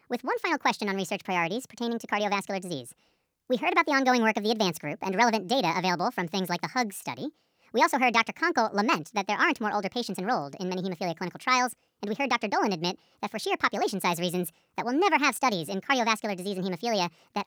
with one final question on research priorities pertaining to cardiovascular disease. We heard about the ongoing work of the ADVANCE group and relevant data available from things like the HUGS study we also heard dr. conkel lament that there aren't more older patients enrolled in many hemophilia clinical trials and we heard dr. dolan admit that for sheer population size reasons that we'll never have studies in cardiovascular disease and hemophilia that